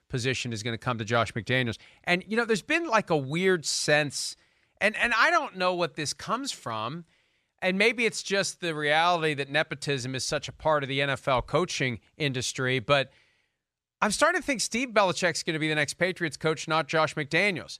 position is going to come to Josh McDaniels. And, you know, there's been like a weird sense, and, and I don't know what this comes from. And maybe it's just the reality that nepotism is such a part of the NFL coaching industry. But I'm starting to think Steve Belichick going to be the next Patriots coach, not Josh McDaniels.